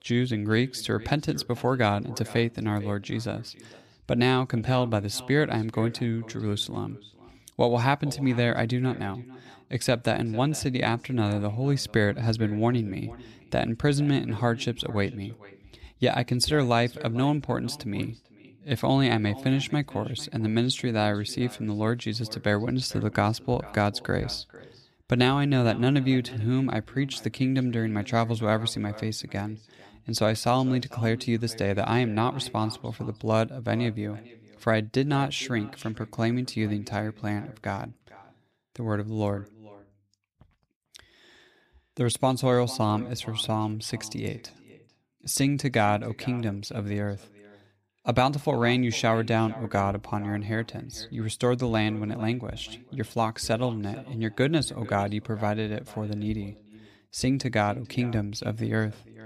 Jews and Greeks to repentance before God and to faith in our Lord Jesus. But now, compelled by the Spirit, I am going to Jerusalem. What will happen to me there I do not know except that in one city after another the holy spirit has been warning me that imprisonment and hardships await me yet I consider life of no importance to me if only I may finish my course and the ministry that I received from the lord jesus to bear witness to the gospel of god's grace but now I know that none of you to whom I preached the kingdom during my travels will ever see my face again and so I solemnly declare to you this day that I am not responsible for the blood of any of you for I did not shrink from proclaiming to you the entire plan of God the word of the Lord. The responsorial Psalm is from Psalm sixty eight. Sing to God, O kingdoms of the earth. A bountiful rain you showered down, O God upon your inheritance. You restored the land when it languished, your flock settled in it, and your goodness, O God, you provided it for the needy. Sing to God, O kingdoms of the earth.